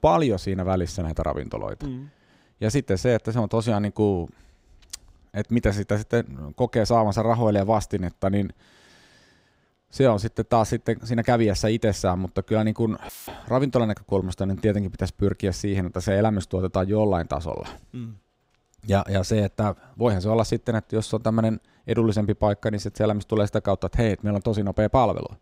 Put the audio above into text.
paljon siinä välissä näitä ravintoloita. Mm. Ja sitten se, että se on tosiaan niin kuin, että mitä sitä sitten kokee saamansa rahoille vastin, että niin se on sitten taas sitten siinä käviessä itsessään, mutta kyllä niin ravintolan näkökulmasta niin tietenkin pitäisi pyrkiä siihen, että se elämys tuotetaan jollain tasolla. Mm. Ja, ja se, että voihan se olla sitten, että jos on tämmöinen edullisempi paikka, niin sitten siellä missä tulee sitä kautta, että hei, meillä on tosi nopea palvelu. Mm.